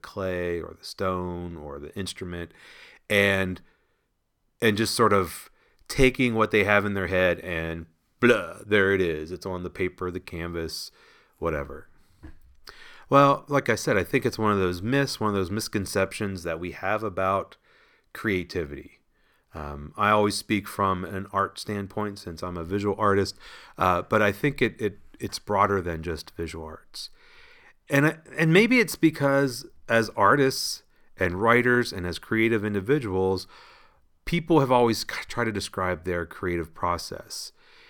clay or the stone or the instrument and, and just sort of taking what they have in their head, and blah, there it is. It's on the paper, the canvas, whatever. Well, like I said, I think it's one of those myths, one of those misconceptions that we have about creativity. Um, I always speak from an art standpoint since I'm a visual artist, uh, but I think it, it, it's broader than just visual arts. And, I, and maybe it's because, as artists and writers and as creative individuals, people have always tried to describe their creative process.